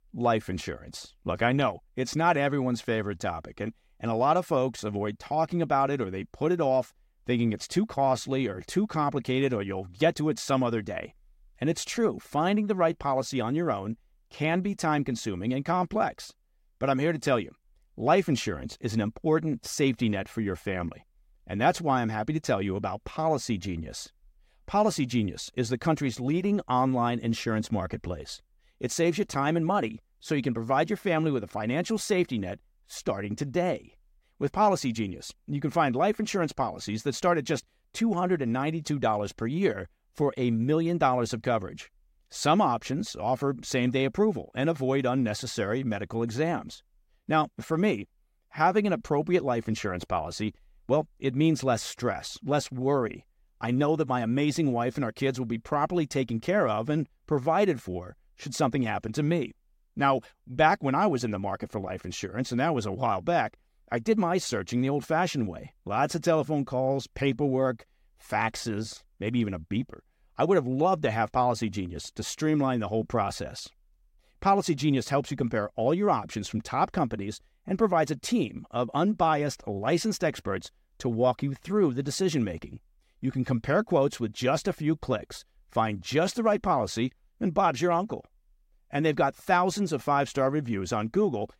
life insurance. Look, I know it's not everyone's favorite topic, and and a lot of folks avoid talking about it or they put it off, thinking it's too costly or too complicated or you'll get to it some other day. And it's true, finding the right policy on your own can be time consuming and complex. But I'm here to tell you life insurance is an important safety net for your family. And that's why I'm happy to tell you about Policy Genius. Policy Genius is the country's leading online insurance marketplace. It saves you time and money so you can provide your family with a financial safety net starting today with Policy Genius. You can find life insurance policies that start at just $292 per year for a $1 million of coverage. Some options offer same-day approval and avoid unnecessary medical exams. Now, for me, having an appropriate life insurance policy, well, it means less stress, less worry. I know that my amazing wife and our kids will be properly taken care of and provided for should something happen to me. Now, back when I was in the market for life insurance, and that was a while back, I did my searching the old fashioned way. Lots of telephone calls, paperwork, faxes, maybe even a beeper. I would have loved to have Policy Genius to streamline the whole process. Policy Genius helps you compare all your options from top companies and provides a team of unbiased, licensed experts to walk you through the decision making. You can compare quotes with just a few clicks, find just the right policy, and Bob's your uncle. And they've got thousands of five star reviews on Google